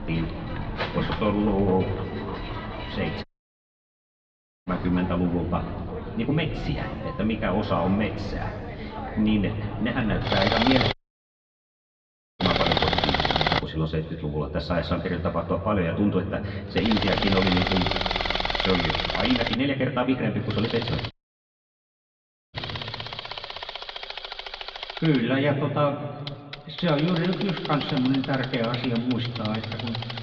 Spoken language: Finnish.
olisiko se ollut 70-luvulta, niin kuin metsiä, että mikä osa on metsää, niin nehän näyttää ihan mielettömän paljon positiivisemmalta kuin silloin 70-luvulla. Tässä ajassa on kerran tapahtua paljon ja tuntuu, että se Intiakin oli, niin kuin, se oli ainakin neljä kertaa vihreämpi kuin se oli 70-luvulla. Kyllä, ja tota, se on juuri yksi myös semmoinen tärkeä asia muistaa, että kun